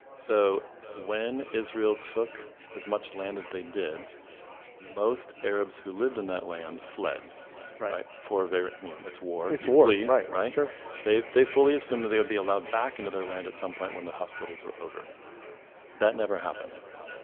So when Israel took as much land as they did, most Arabs who lived in that land fled, right? right for very, I mean, it's war. It's you war, flee, right. right, sure. They, they fully assumed that they would be allowed back into their land at some point when the hostilities were over. That never happened.